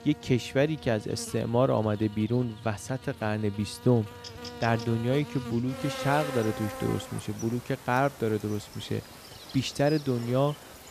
یک کشوری که از استعمار آمده بیرون وسط قرن بیستم در دنیایی که بلوک شرق داره توش درست میشه بلوک غرب داره درست میشه بیشتر دنیا